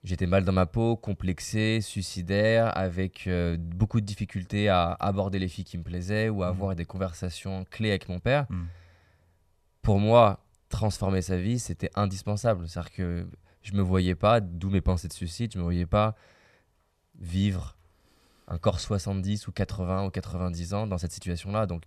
j'étais mal dans ma peau, complexé, suicidaire, avec euh, beaucoup de difficultés à aborder les filles qui me plaisaient ou à mmh. avoir des conversations clés avec mon père. Mmh. Pour moi, transformer sa vie, c'était indispensable. C'est-à-dire que je ne me voyais pas, d'où mes pensées de suicide, je ne me voyais pas vivre un corps 70 ou 80 ou 90 ans dans cette situation-là. Donc